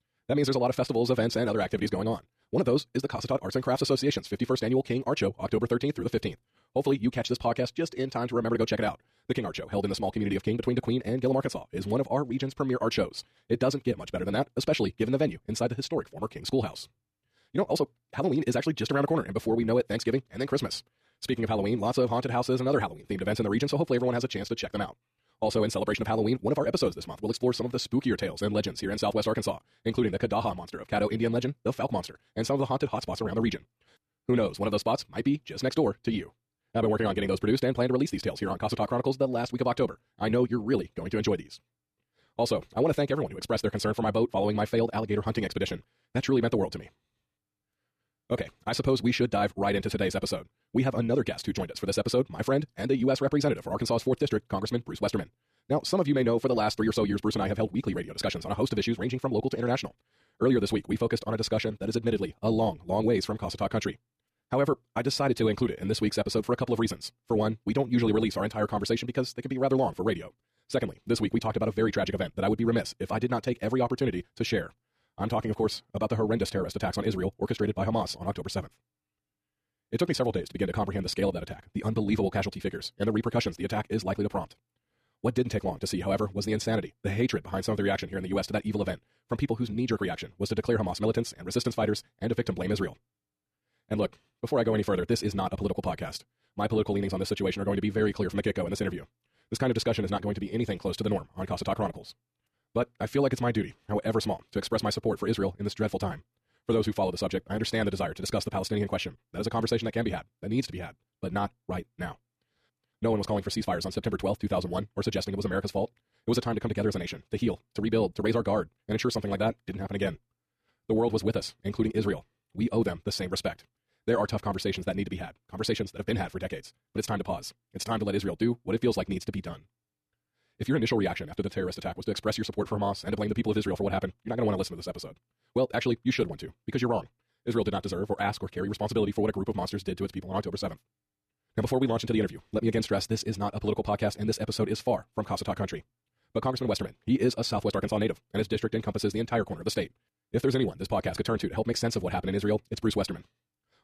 That means there's a lot of festivals, events, and other activities going on. One of those is the Cossetot Arts and Crafts Association's 51st Annual King Art Show, October 13th through the 15th. Hopefully, you catch this podcast just in time to remember to go check it out. The King Art Show, held in the small community of King between De Queen and Gillam, Arkansas, is one of our region's premier art shows. It doesn't get much better than that, especially given the venue inside the historic former King Schoolhouse. You know, also Halloween is actually just around the corner, and before we know it, Thanksgiving and then Christmas. Speaking of Halloween, lots of haunted houses and other Halloween-themed events in the region, so hopefully everyone has a chance to check them out. Also, in celebration of Halloween, one of our episodes this month will explore some of the spookier tales and legends here in Southwest Arkansas, including the Kadaha Monster of Caddo Indian legend, the Falk Monster, and some of the haunted hotspots around the region. Who knows? One of those spots might be just next door to you. I've been working on getting those produced and plan to release these tales here on Casa Talk Chronicles the last week of October. I know you're really going to enjoy these. Also, I want to thank everyone who expressed their concern for my boat following my failed alligator hunting expedition. That truly meant the world to me. Okay, I suppose we should dive right into today's episode. We have another guest who joined us for this episode, my friend and the US representative for Arkansas's 4th district, Congressman Bruce Westerman. Now, some of you may know for the last three or so years, Bruce and I have held weekly radio discussions on a host of issues ranging from local to international. Earlier this week, we focused on a discussion that is admittedly a long, long ways from Casatah country. However, I decided to include it in this week's episode for a couple of reasons. For one, we don't usually release our entire conversation because they can be rather long for radio. Secondly, this week we talked about a very tragic event that I would be remiss if I did not take every opportunity to share. I'm talking, of course, about the horrendous terrorist attacks on Israel orchestrated by Hamas on October 7th. It took me several days to begin to comprehend the scale of that attack, the unbelievable casualty figures, and the repercussions the attack is likely to prompt. What didn't take long to see, however, was the insanity. The hatred behind some of the reaction here in the U.S. to that evil event from people whose knee jerk reaction was to declare Hamas militants and resistance fighters and to victim blame Israel. And look, before I go any further, this is not a political podcast. My political leanings on this situation are going to be very clear from the get go in this interview. This kind of discussion is not going to be anything close to the norm on Casa Talk Chronicles. But I feel like it's my duty. However small, to express my support for Israel in this dreadful time. For those who follow the subject, I understand the desire to discuss the Palestinian question. That is a conversation that can be had, that needs to be had, but not right now. No one was calling for ceasefires on September 12, 2001, or suggesting it was America's fault. It was a time to come together as a nation, to heal, to rebuild, to raise our guard, and ensure something like that didn't happen again. The world was with us, including Israel. We owe them the same respect. There are tough conversations that need to be had, conversations that have been had for decades. But it's time to pause. It's time to let Israel do what it feels like needs to be done. If your initial reaction after the terrorist attack was to express your support for Hamas and to blame the people of Israel for what happened, you're not going to want to listen to this episode. Well, actually, you should want to, because you're wrong. Israel did not deserve or ask or carry responsibility for what a group of monsters did to its people on October 7th. Now, before we launch into the interview, let me again stress this is not a political podcast and this episode is far from Kasatah country. But Congressman Westerman, he is a southwest Arkansas native and his district encompasses the entire corner of the state. If there's anyone this podcast could turn to to help make sense of what happened in Israel, it's Bruce Westerman.